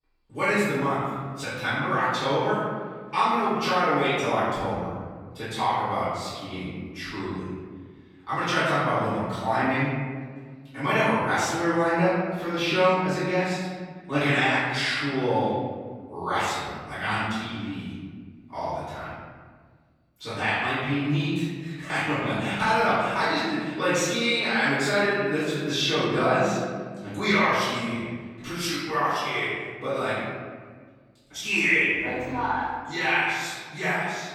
what is the month? September October I'm gonna try to wait till October to talk about skiing truly I'm gonna try to talk about a little more climbing I might have a wrestler lined up for the show as a guest like an actual wrestler like on TV all the time so that might be neat I don't know I don't know I just like skiing I'm excited that's what the show does like we are skiing pursuit we' are skiing but like skiing that's hot yes yes